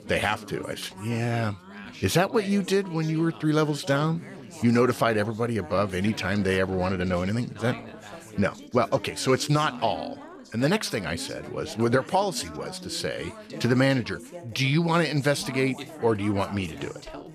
they have to. I said, "Yeah. Is that what you did when you were three levels down? You notified everybody above any time they ever wanted to know anything? Is that? No. Well, okay, so it's not all. And the next thing I said was what well, their policy was to say to the manager, "Do you want to investigate or do you want me to do it?"